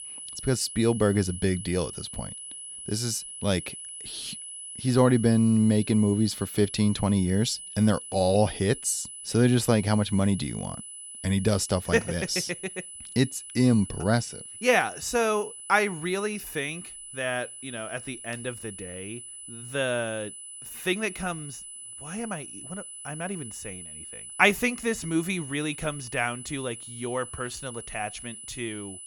it's because Spielberg is a big deal at this point. This is like, he, he's already been making movies for 15, 20 years and they're all hits. So they're just like, how much money do you want? and he does stuff like this it's impressive yeah so i really think that you know at the end of the day the thing that comes why am i what am, i'm not even saying anything i think this movie really comes down to like your personal attachment to